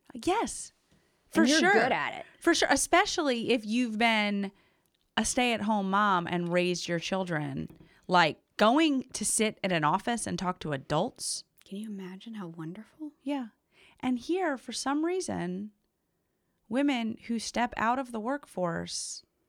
Yes. For and you're sure. You're good at it. For sure. Especially if you've been a stay at home mom and raised your children. Like going to sit at an office and talk to adults. Can you imagine how wonderful? Yeah. And here, for some reason, women who step out of the workforce